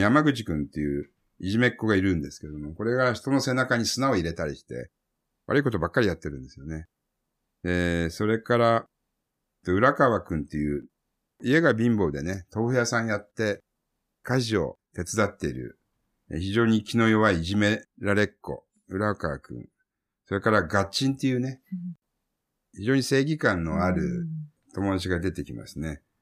あ、山口くんっていういじめっ子がいるんですけども、これが人の背中に砂を入れたりして、悪いことばっかりやってるんですよね。それから、裏川くんっていう、家が貧乏でね、豆腐屋さんやって家事を手伝っている、非常に気の弱いいじめられっ子、裏川くん。それからガッチンっていうね、うん非常に正義感のある友達が出てきますね